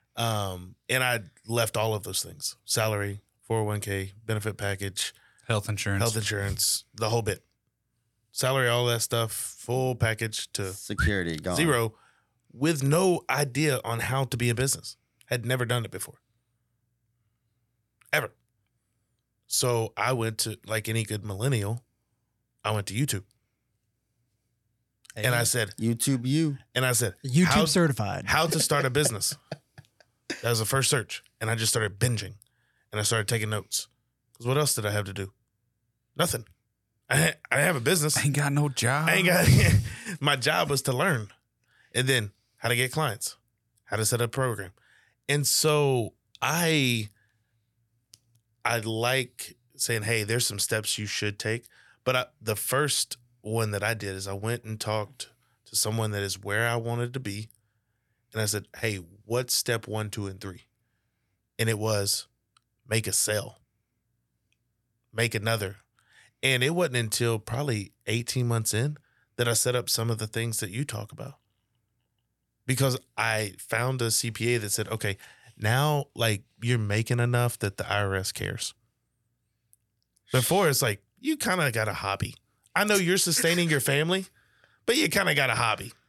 And I left all of those things salary, 401k, benefit package, health insurance, health insurance, the whole bit. Salary, all that stuff, full package to security, gone. Zero, with no idea on how to be a business. Had never done it before. Ever. So I went to, like any good millennial, I went to YouTube. And I said, YouTube you. And I said, YouTube certified. How to start a business. That was the first search, and I just started binging, and I started taking notes. Cause what else did I have to do? Nothing. I ha- I have a business. I ain't got no job. I ain't got. Any- My job was to learn, and then how to get clients, how to set up a program, and so I. I like saying, "Hey, there's some steps you should take," but I, the first one that I did is I went and talked to someone that is where I wanted to be. And I said, hey, what's step one, two, and three? And it was make a sale, make another. And it wasn't until probably 18 months in that I set up some of the things that you talk about. Because I found a CPA that said, okay, now like you're making enough that the IRS cares. Before it's like, you kind of got a hobby. I know you're sustaining your family, but you kind of got a hobby.